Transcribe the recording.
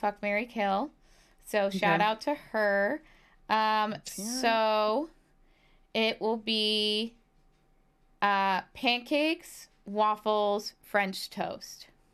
Mary kill, so okay. shout out to her, um yeah. so, it will be. Uh, pancakes, waffles, French